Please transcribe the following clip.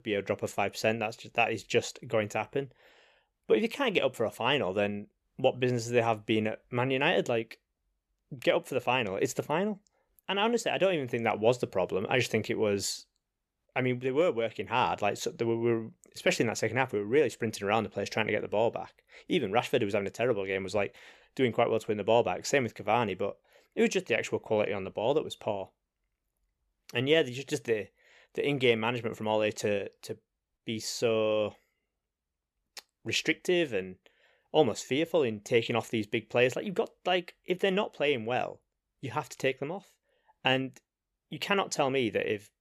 be a drop of five percent that's just that is just going to happen. but if you can't get up for a final, then what business do they have been at man United like get up for the final it's the final. And honestly, I don't even think that was the problem. I just think it was, I mean, they were working hard. Like so they were, especially in that second half, we were really sprinting around the place trying to get the ball back. Even Rashford, who was having a terrible game, was like doing quite well to win the ball back. Same with Cavani. But it was just the actual quality on the ball that was poor. And yeah, just the the in game management from all to to be so restrictive and almost fearful in taking off these big players. Like you've got like if they're not playing well, you have to take them off. And you cannot tell me that if